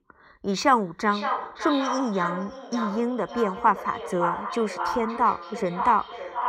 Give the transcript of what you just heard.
。以上五章说明一阳一阴的变化法则，就是天道、人道